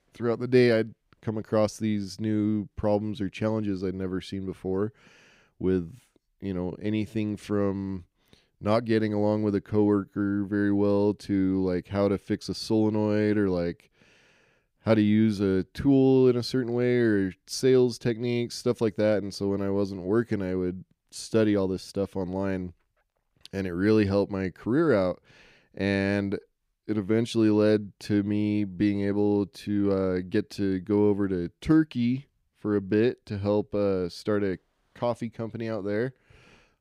throughout the day i'd come across these new problems or challenges i'd never seen before with you know anything from not getting along with a co-worker very well to like how to fix a solenoid or like how to use a tool in a certain way or sales techniques stuff like that and so when I wasn't working I would study all this stuff online and it really helped my career out and it eventually led to me being able to uh, get to go over to Turkey for a bit to help uh, start a Coffee company out there.